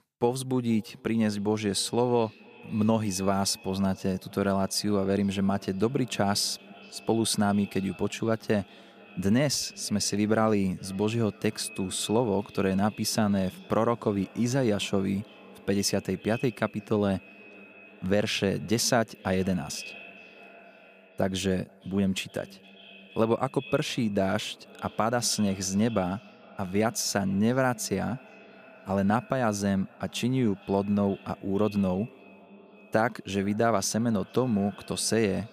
povzbudiť, prinesť Božie slovo. Mnohí z vás poznáte túto reláciu a verím, že máte dobrý čas spolu s nami, keď ju počúvate. Dnes sme si vybrali z Božieho textu slovo, ktoré je napísané v prorokovi Izajašovi, 55. kapitole, verše 10 a 11. Takže budem čítať. Lebo ako prší dážď a pada sneh z neba a viac sa nevracia, ale napaja zem a činí ju plodnou a úrodnou, tak, že vydáva semeno tomu, kto seje